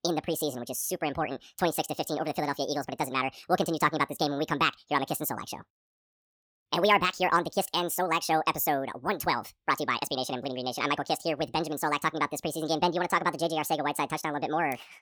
in the preseason which is super important 26 to 15 over the philadelphia eagles but it doesn't matter we'll continue talking about this game when we come back here on the kist and solak show and we are back here on the Kissed and Solak Show, episode one twelve, brought to you by SB Nation and Bleeding Green Nation. I'm Michael Kissed here with Benjamin Solak, talking about this preseason game. Ben, do you want to talk about the JJ Arcega Whiteside touchdown a little bit more,